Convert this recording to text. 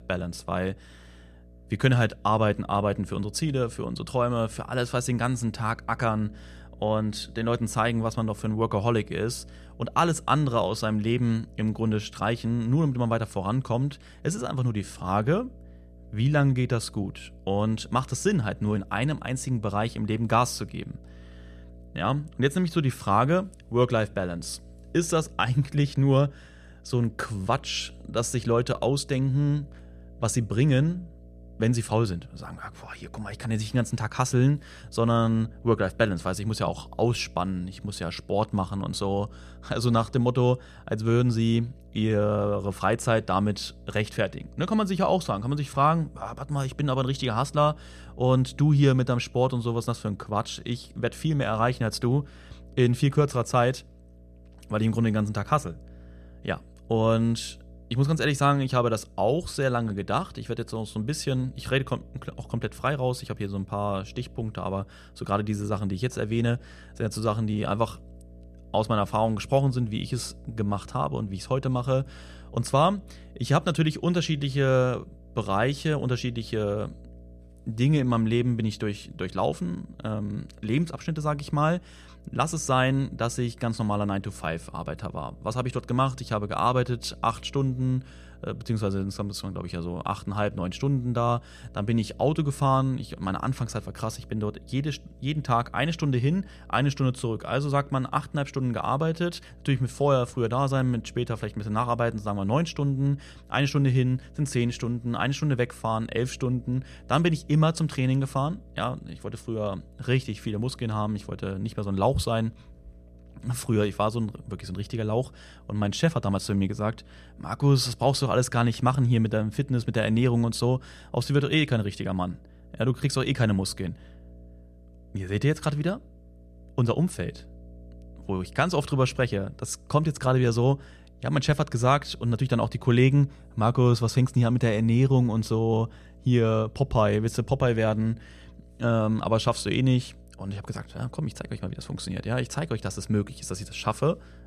Weil wir können halt arbeiten, arbeiten für unsere Ziele, für unsere Träume, für alles, was den ganzen Tag ackern. Und den Leuten zeigen, was man doch für ein Workaholic ist und alles andere aus seinem Leben im Grunde streichen, nur damit man weiter vorankommt. Es ist einfach nur die Frage, wie lange geht das gut? Und macht es Sinn, halt nur in einem einzigen Bereich im Leben Gas zu geben? Ja, und jetzt nämlich so die Frage, Work-Life-Balance. Ist das eigentlich nur so ein Quatsch, dass sich Leute ausdenken, was sie bringen? wenn sie faul sind. Sagen wir, hier, guck mal, ich kann ja nicht den ganzen Tag hasseln, sondern Work-Life-Balance, weißt ich muss ja auch ausspannen, ich muss ja Sport machen und so. Also nach dem Motto, als würden sie ihre Freizeit damit rechtfertigen. Ne, kann man sich ja auch sagen. Kann man sich fragen, ja, warte mal, ich bin aber ein richtiger Hassler und du hier mit deinem Sport und sowas, das für ein Quatsch. Ich werde viel mehr erreichen als du in viel kürzerer Zeit, weil ich im Grunde den ganzen Tag hassle. Ja, und. Ich muss ganz ehrlich sagen, ich habe das auch sehr lange gedacht. Ich werde jetzt noch so ein bisschen, ich rede auch komplett frei raus. Ich habe hier so ein paar Stichpunkte, aber so gerade diese Sachen, die ich jetzt erwähne, sind jetzt so Sachen, die einfach aus meiner Erfahrung gesprochen sind, wie ich es gemacht habe und wie ich es heute mache. Und zwar, ich habe natürlich unterschiedliche Bereiche, unterschiedliche Dinge in meinem Leben bin ich durch, durchlaufen, ähm, Lebensabschnitte sage ich mal. Lass es sein, dass ich ganz normaler 9 to 5 Arbeiter war. Was habe ich dort gemacht? Ich habe gearbeitet acht Stunden. Beziehungsweise sind es, glaube ich, so also 8,5, 9 Stunden da. Dann bin ich Auto gefahren. Ich, meine Anfangszeit war krass. Ich bin dort jede, jeden Tag eine Stunde hin, eine Stunde zurück. Also sagt man, 8,5 Stunden gearbeitet. Natürlich mit vorher früher da sein, mit später vielleicht ein bisschen nacharbeiten. Sagen wir neun Stunden. Eine Stunde hin sind zehn Stunden. Eine Stunde wegfahren, elf Stunden. Dann bin ich immer zum Training gefahren. ja, Ich wollte früher richtig viele Muskeln haben. Ich wollte nicht mehr so ein Lauch sein. Früher, ich war so ein, wirklich so ein richtiger Lauch und mein Chef hat damals zu mir gesagt, Markus, das brauchst du doch alles gar nicht machen hier mit deinem Fitness, mit der Ernährung und so. Auch du wirst doch eh kein richtiger Mann. Ja, du kriegst doch eh keine Muskeln. Ihr seht ihr jetzt gerade wieder unser Umfeld, wo ich ganz oft drüber spreche. Das kommt jetzt gerade wieder so. Ja, mein Chef hat gesagt und natürlich dann auch die Kollegen, Markus, was fängst du hier an mit der Ernährung und so? Hier Popeye, willst du Popeye werden? Ähm, aber schaffst du eh nicht und ich habe gesagt ja komm ich zeige euch mal wie das funktioniert ja ich zeige euch dass es möglich ist dass ich das schaffe